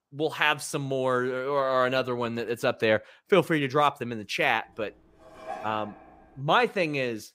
will have some more or, or another one that's up there feel free to drop them in the chat but um my thing is